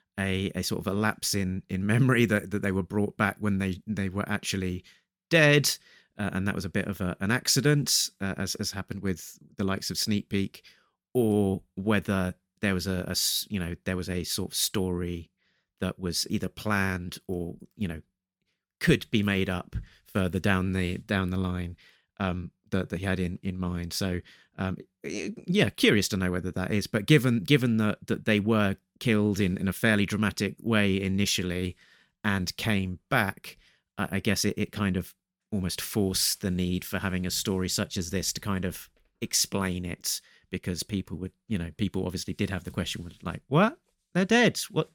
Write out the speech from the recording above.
a a sort of a lapse in in memory that, that they were brought back when they, they were actually dead uh, and that was a bit of a, an accident uh, as as happened with the likes of Sneak Peek. Or whether there was a, a, you know, there was a sort of story that was either planned or, you know, could be made up further down the down the line um, that he had in, in mind. So, um, yeah, curious to know whether that is. But given given the, that they were killed in, in a fairly dramatic way initially, and came back, uh, I guess it, it kind of almost forced the need for having a story such as this to kind of explain it because people would you know people obviously did have the question like what they're dead what